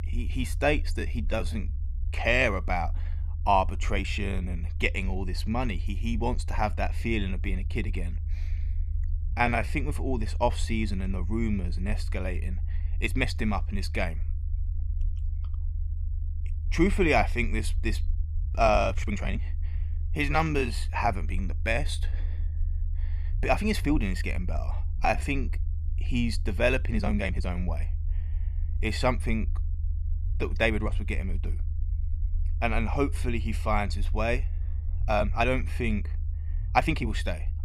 He he states that he doesn't care about arbitration and getting all this money. He he wants to have that feeling of being a kid again. And I think with all this off season and the rumours and escalating, it's messed him up in his game. Truthfully, I think this this uh spring training his numbers haven't been the best but i think his fielding is getting better i think he's developing his own game his own way it's something that david ross would get him to do and and hopefully he finds his way um i don't think i think he will stay